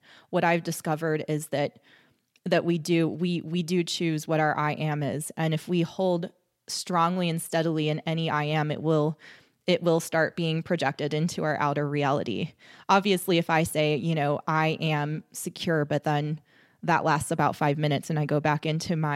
what i've discovered is that that we do we we do choose what our i am is and if we hold strongly and steadily in any i am it will it will start being projected into our outer reality. Obviously, if I say, you know, I am secure, but then that lasts about five minutes and I go back into